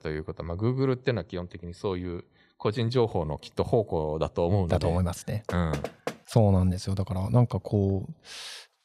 ということは、まあ、Google っていうのは基本的にそういう。個人情報のきっととと方向だだ思思う,のでうんだと思いますねうんそうなんですよだからなんかこう